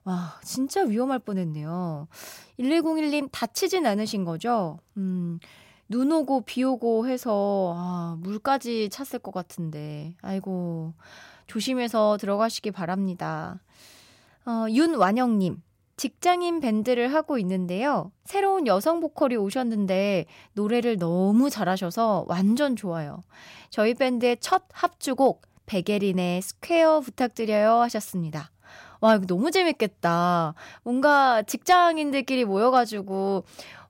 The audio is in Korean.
와, 진짜 위험할 뻔했네요. 1101님 다치진 않으신 거죠? 음. 눈 오고 비 오고 해서 아, 물까지 찼을 것 같은데. 아이고. 조심해서 들어가시기 바랍니다. 어, 윤완영님 직장인 밴드를 하고 있는데요. 새로운 여성 보컬이 오셨는데 노래를 너무 잘하셔서 완전 좋아요. 저희 밴드의 첫 합주곡 베게린의 스퀘어 부탁드려요 하셨습니다. 와 이거 너무 재밌겠다. 뭔가 직장인들끼리 모여 가지고